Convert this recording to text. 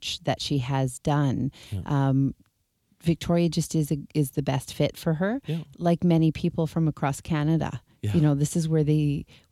that she has done. Yeah. Um Victoria just is a, is the best fit for her yeah. like many people from across Canada yeah. you know this is where they